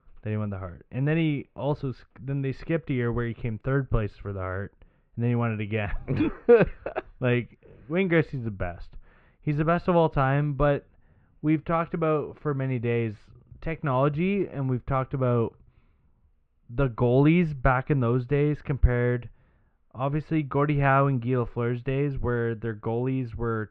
that he won the heart, and then he also then they skipped a year where he came third place for the heart, and then he won it again. like Wingrass, he's the best. He's the best of all time. But we've talked about for many days technology, and we've talked about. The goalies back in those days compared, obviously, Gordie Howe and Guillaume Fleur's days where their goalies were